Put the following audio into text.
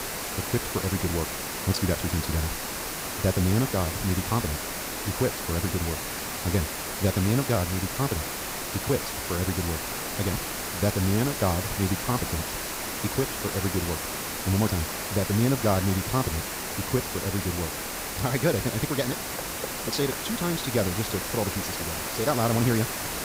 Equipped for every good work. Let's do that three times together. That the man of God may be competent, equipped for every good work. Again, that the man of God may be competent, equipped for every good work. Again, that the man of God may be competent, equipped for every good work. And one more time, that the man of God may be competent, equipped for every good work. All right, good. I think I think we're getting it. Let's say it two times together just to put all the pieces together. Say it out loud. I want to hear you.